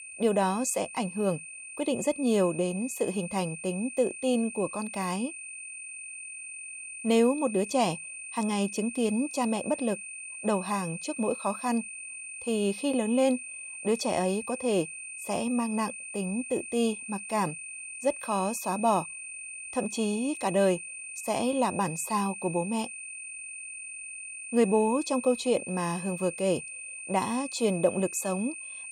Điều đó sẽ ảnh hưởng quyết định rất nhiều đến sự hình thành tính tự tin của con cái. Nếu một đứa trẻ hàng ngày chứng kiến cha mẹ bất lực, đầu hàng trước mỗi khó khăn, thì khi lớn lên, đứa trẻ ấy có thể sẽ mang nặng tính tự ti, mặc cảm, rất khó xóa bỏ, thậm chí cả đời sẽ là bản sao của bố mẹ. Người bố trong câu chuyện mà Hương vừa kể đã truyền động lực sống